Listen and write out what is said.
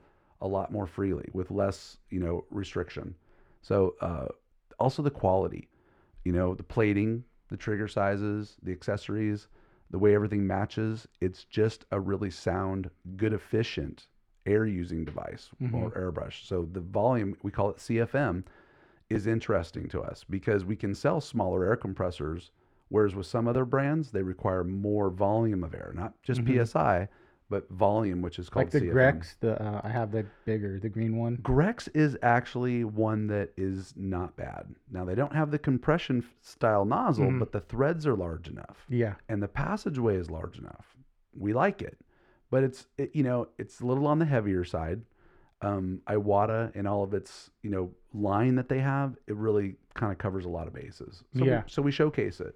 a lot more freely with less, you know, restriction. So uh also the quality, you know, the plating, the trigger sizes, the accessories. The way everything matches, it's just a really sound, good, efficient air using device mm-hmm. or airbrush. So, the volume, we call it CFM, is interesting to us because we can sell smaller air compressors, whereas with some other brands, they require more volume of air, not just mm-hmm. PSI. But volume, which is called like the CFM. Grex, the uh, I have the bigger, the green one. Grex is actually one that is not bad. Now they don't have the compression style nozzle, mm. but the threads are large enough. Yeah, and the passageway is large enough. We like it, but it's it, you know it's a little on the heavier side. Um, Iwata and all of its you know line that they have it really kind of covers a lot of bases. So yeah, we, so we showcase it,